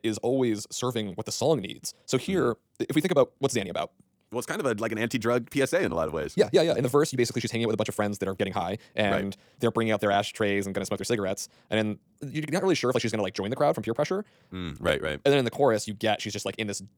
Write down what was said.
is always serving what the song needs so here mm-hmm. the, if we think about what's zanny about well, it's kind of a like an anti-drug PSA in a lot of ways. Yeah, yeah, yeah. In the verse, you basically she's hanging out with a bunch of friends that are getting high, and right. they're bringing out their ashtrays and going to smoke their cigarettes. And then you're not really sure if like she's going to like join the crowd from peer pressure. Mm, right, and, right. And then in the chorus, you get she's just like in this,